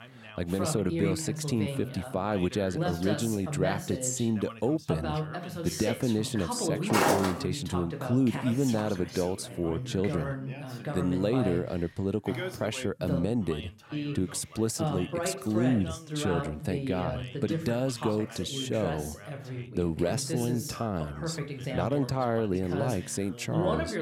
like Minnesota Bill 1655, which, as originally drafted, seemed to open the definition of sexual orientation to include even that of adults for children. Then later, under political pressure, amended to explicitly exclude children, thank God. But it does go to show the wrestling times, not entirely unlike St. Charles,